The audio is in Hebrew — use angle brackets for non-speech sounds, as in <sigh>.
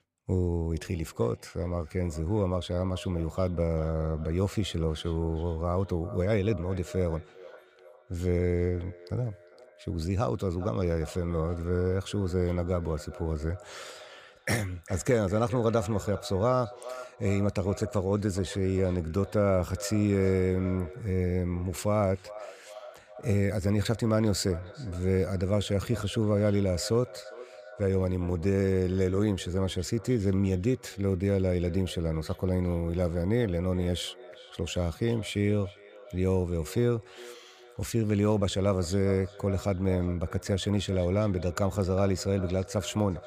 הוא התחיל לבכות, אמר כן זה הוא, אמר שהיה משהו מיוחד ב... ביופי שלו, שהוא ראה אותו, הוא היה ילד מאוד יפה ירון. ו... יודע, כשהוא זיהה אותו אז הוא גם היה יפה מאוד, ואיכשהו זה נגע בו הסיפור הזה. <אז>, אז כן, אז אנחנו רדפנו אחרי הבשורה. אם אתה רוצה כבר עוד איזה שהיא אנקדוטה חצי אה, אה, מופרעת, אה, אז אני חשבתי מה אני עושה, והדבר שהכי חשוב היה לי לעשות, והיום אני מודה לאלוהים שזה מה שעשיתי, זה מיידית להודיע לילדים שלנו. סך הכל היינו הילה ואני, לנוני יש שלושה אחים, שיר, ליאור ואופיר. אופיר וליאור בשלב הזה, כל אחד מהם בקצה השני של העולם, בדרכם חזרה לישראל בגלל צו שמונה,